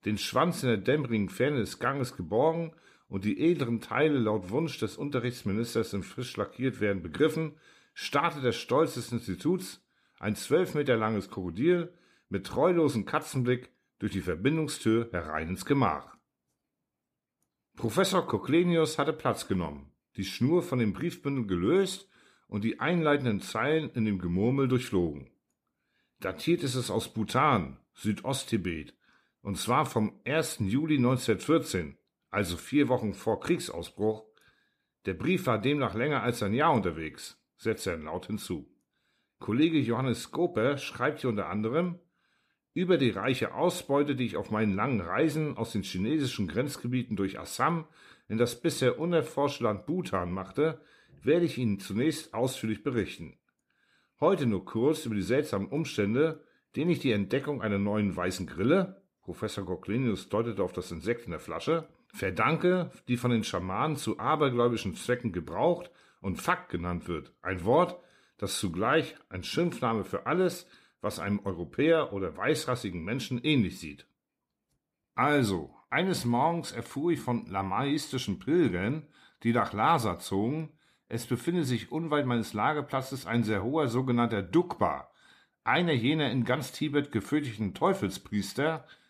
Den Schwanz in der dämmerigen Ferne des Ganges geborgen und die edleren Teile laut Wunsch des Unterrichtsministers im frisch lackiert werden begriffen, startet der Stolz des Instituts, ein zwölf Meter langes Krokodil, mit treulosen Katzenblick durch die Verbindungstür herein ins Gemach. Professor Koklenius hatte Platz genommen, die Schnur von dem Briefbündel gelöst, und die einleitenden Zeilen in dem Gemurmel durchflogen. Datiert ist es aus Bhutan, Südosttibet, und zwar vom 1. Juli 1914, also vier Wochen vor Kriegsausbruch. Der Brief war demnach länger als ein Jahr unterwegs, setzt er laut hinzu. Kollege Johannes Skoper schreibt hier unter anderem, über die reiche Ausbeute, die ich auf meinen langen Reisen aus den chinesischen Grenzgebieten durch Assam in das bisher unerforschte Land Bhutan machte, werde ich Ihnen zunächst ausführlich berichten. Heute nur kurz über die seltsamen Umstände, denen ich die Entdeckung einer neuen weißen Grille, Professor Goclinius deutete auf das Insekt in der Flasche, verdanke, die von den Schamanen zu abergläubischen Zwecken gebraucht und Fakt genannt wird. Ein Wort, das zugleich ein Schimpfname für alles, was einem Europäer oder weißrassigen Menschen ähnlich sieht. Also, eines Morgens erfuhr ich von lamaistischen Pilgern, die nach Lhasa zogen, es befinde sich unweit meines Lageplatzes ein sehr hoher sogenannter Dukba, einer jener in ganz Tibet gefötigten Teufelspriester,